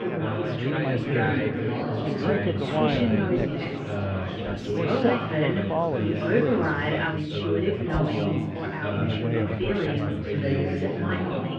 and eat my food, and drink of the wine I have mixed. Forsake your folly and live, and proceed in the way of understanding.